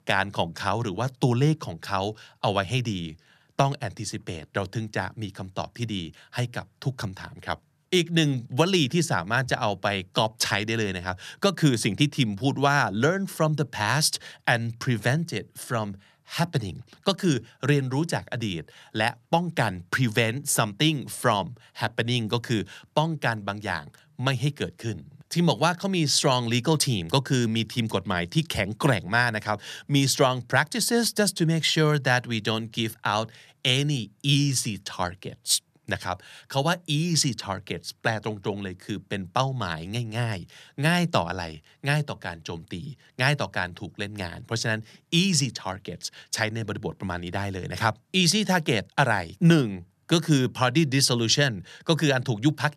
การของเขาหรือว่าตัวเลขของเขาเอาไว้ให้ดีต้องแอนติซิเพตเราถึงจะมีคำตอบที่ดีให้กับทุกคำถามครับอีกหนึ่งวลีที่สามารถจะเอาไปกอบใช้ได้เลยนะครับก็คือสิ่งที่ทิมพูดว่า learn from the past and prevent it from happening ก็คือเรียนรู้จากอดีตและป้องกัน prevent something from happening ก็คือป้องกันบางอย่างไม่ให้เกิดขึ้นทีมบอกว่าเขามี strong legal team ก็คือมีทีมกฎหมายที่แข็งแกร่งมากนะครับมี strong practices just to make sure that we don't give out any easy targets นะครับเขาว่า easy targets แปลตรงๆเลยคือเป็นเป้าหมายง่ายๆง,ง่ายต่ออะไรง่ายต่อการโจมตีง่ายต่อการถูกเล่นงานเพราะฉะนั้น easy targets ใช้ในบริบทประมาณนี้ได้เลยนะครับ easy t a r g e t อะไร 1. ก็คือ party dissolution ก็คืออันถูกยุบพัก